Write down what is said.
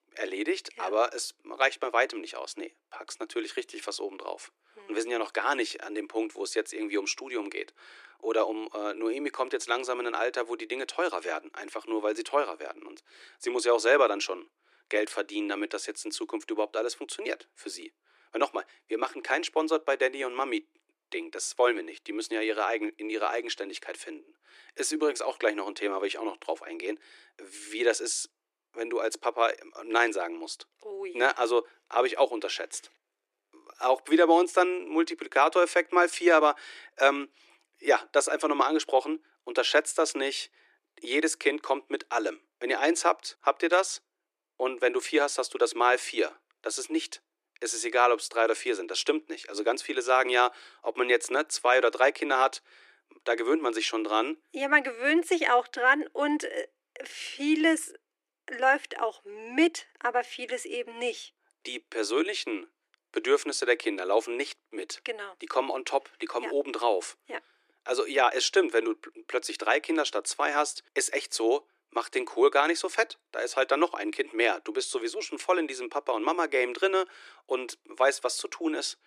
erledigt, ja. aber es reicht bei weitem nicht aus. Nee, packst natürlich richtig was obendrauf. Hm. Und wir sind ja noch gar nicht an dem Punkt, wo es jetzt irgendwie um Studium geht. Oder um, äh, Noemi kommt jetzt langsam in ein Alter, wo die Dinge teurer werden. Einfach nur, weil sie teurer werden. Und sie muss ja auch selber dann schon Geld verdienen, damit das jetzt in Zukunft überhaupt alles funktioniert für sie. Nochmal, wir machen kein Sponsort bei Daddy und Mami-Ding. Das wollen wir nicht. Die müssen ja ihre Eigen, in ihre Eigenständigkeit finden. ist übrigens auch gleich noch ein Thema, weil ich auch noch drauf eingehen, wie das ist, wenn du als Papa Nein sagen musst. Ui. Ne? Also habe ich auch unterschätzt. Auch wieder bei uns dann Multiplikatoreffekt mal vier. Aber ähm, ja, das einfach nochmal angesprochen. Unterschätzt das nicht. Jedes Kind kommt mit allem. Wenn ihr eins habt, habt ihr das. Und wenn du vier hast, hast du das mal vier. Das ist nicht es ist egal, ob es drei oder vier sind. Das stimmt nicht. Also, ganz viele sagen ja, ob man jetzt ne, zwei oder drei Kinder hat, da gewöhnt man sich schon dran. Ja, man gewöhnt sich auch dran und vieles läuft auch mit, aber vieles eben nicht. Die persönlichen Bedürfnisse der Kinder laufen nicht mit. Genau. Die kommen on top, die kommen ja. obendrauf. Ja. Also, ja, es stimmt, wenn du pl- plötzlich drei Kinder statt zwei hast, ist echt so macht den Kohl gar nicht so fett, da ist halt dann noch ein Kind mehr. Du bist sowieso schon voll in diesem Papa und Mama Game drinne und weißt, was zu tun ist